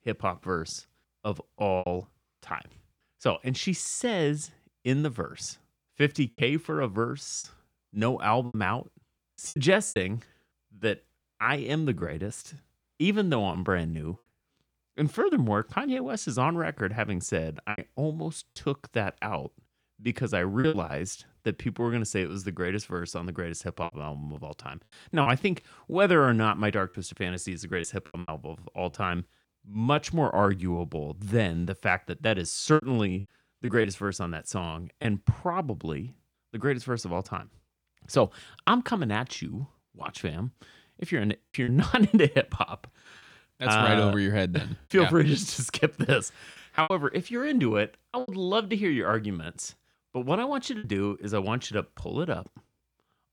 hip hop verse of all time. So, and she says in the verse, 50K for a verse, no album out, suggesting that I am the greatest, even though I'm brand new. And furthermore, Kanye West is on record having said, I almost took that out because I realized that people were going to say it was the greatest verse on the greatest hip hop album of all time. Now, I think whether or not My Dark Twisted Fantasy is the greatest hip hop album of all time, much more arguable than the fact that that is certainly. The greatest verse on that song, and probably the greatest verse of all time. So I'm coming at you, Watch Fam. If you're in, if you're not into hip hop, that's right uh, over your head. Then feel yeah. free just to skip this. However, if you're into it, I would love to hear your arguments. But what I want you to do is I want you to pull it up